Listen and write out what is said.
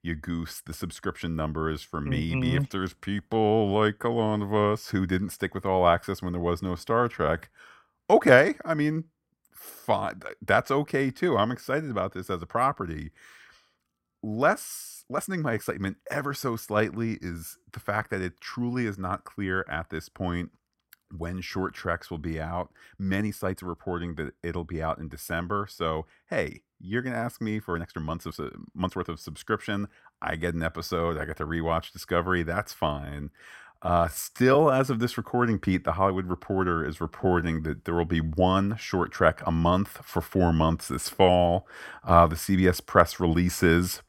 You goose the subscription number is for maybe mm-hmm. if there's people like a lot of us who didn't stick with All Access when there was no Star Trek. Okay, I mean, fine, that's okay too. I'm excited about this as a property. Less Lessening my excitement ever so slightly is the fact that it truly is not clear at this point when Short Treks will be out. Many sites are reporting that it'll be out in December. So, hey, you're going to ask me for an extra month's, of, month's worth of subscription. I get an episode, I get to rewatch Discovery. That's fine. Uh, still, as of this recording, Pete, the Hollywood Reporter is reporting that there will be one short trek a month for four months this fall. Uh, the CBS press releases